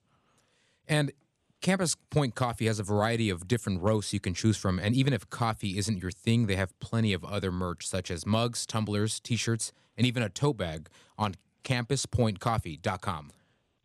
And, Campus Point Coffee has a variety of different roasts you can choose from, and even if coffee isn't your thing, they have plenty of other merch such as mugs, tumblers, t shirts, and even a tote bag on campuspointcoffee.com.